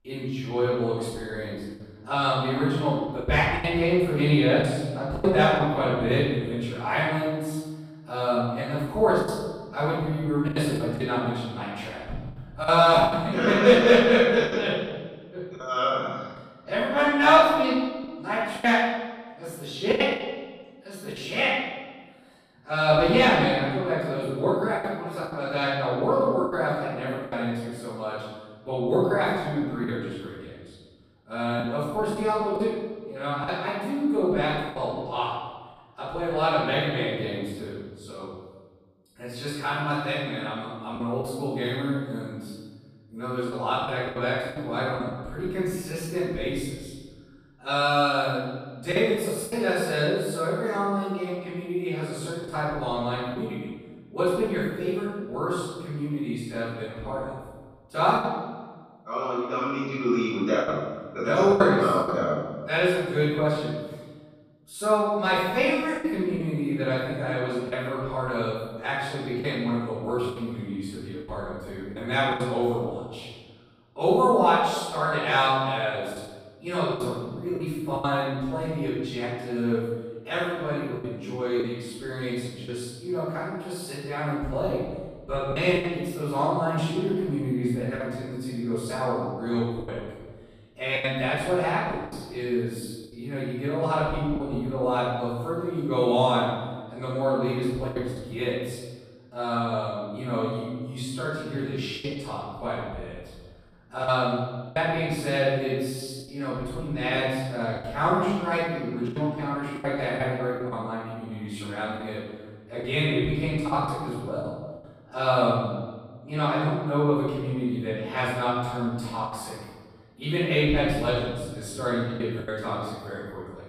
enjoyable experience um, the original the Batman game for NES. I played that one quite a bit, Adventure Islands. Um, and of course, I would be remiss if I did not mention night trap. Uh, uh. Everybody knows me. Night trap. that's the shit. That's the shit. Uh, but yeah, man, I go back to those Warcraft. you want to talk about that. Now War of the Warcraft I never got into so much, but Warcraft 2 and three are just great games. And, of course, Diablo 2. You know, I, I do go back a lot. I play a lot of Mega Man games, too. So, it's just kind of my thing, man. I'm a, I'm an old-school gamer, and, you know, there's a lot that I go back to quite on a pretty consistent basis. Uh, David Saceda says, So, every online game community has a certain type of online community. What's been your favorite worst communities to have been a part of? Todd? Hold on. You, I'm going to need you to lead with that one. That's no worries. A good one. I like that one. That is a good question. So my favorite community that I think I was ever part of actually became one of the worst communities to be a part of too, and that was Overwatch. Overwatch started out as you know it was a really fun play the objective, everybody would enjoy the experience and just you know kind of just sit down and play. But man, it's those online shooter communities that have a tendency to go sour real quick. And that's what happens. Is you know you get a lot of people, and you get a lot. The further you go on, and the more elitist players get, um, you know, you you start to hear this shit talk quite a bit. Um, that being said, it's you know between that uh, Counter Strike, the original Counter Strike, that had a great online community surrounding it. Again, it became toxic as well. Um, you know, I don't know of a community that has not turned toxic. Even Apex Legends is starting to get very toxic very quickly.